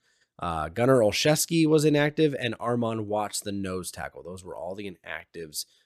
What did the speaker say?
gunnar Olszewski was inactive and armon watts the nose tackle those were all the inactives